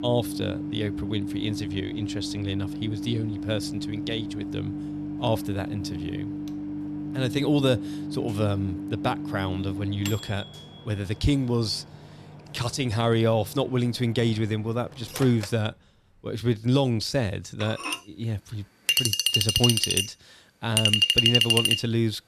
after the Oprah Winfrey interview. Interestingly enough, he was the only person to engage with them after that interview. And I think all the sort of um, the background of when you look at whether the king was cutting Harry off, not willing to engage with him, well, that just proves that, which well, we've long said, that, yeah, pretty, pretty disappointed. Um, but he never wanted to lose